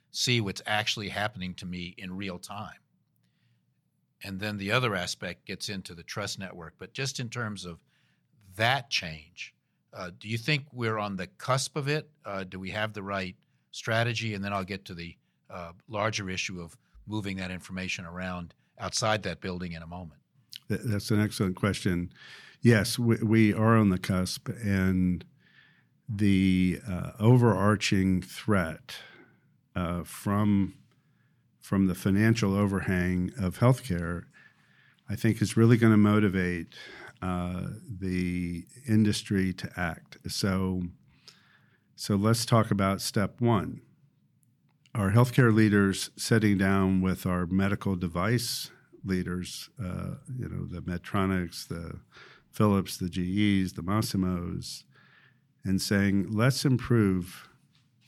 see what's actually happening to me in real time. And then the other aspect gets into the trust network but just in terms of that change, uh, do you think we're on the cusp of it? Uh, do we have the right strategy and then I'll get to the uh, larger issue of moving that information around? outside that building in a moment that's an excellent question yes we, we are on the cusp and the uh, overarching threat uh, from from the financial overhang of healthcare i think is really going to motivate uh, the industry to act so so let's talk about step one our healthcare leaders sitting down with our medical device leaders, uh, you know the Medtronics, the Philips, the GE's, the Massimo's, and saying, "Let's improve